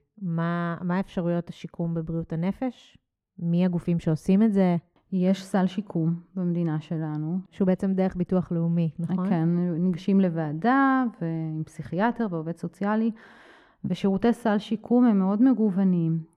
מה, מה האפשרויות השיקום בבריאות הנפש? מי הגופים שעושים את זה? יש סל שיקום במדינה שלנו, שהוא בעצם דרך ביטוח לאומי, נכון? כן, ניגשים לוועדה ועם פסיכיאטר ועובד סוציאלי, ושירותי סל שיקום הם מאוד מגוונים.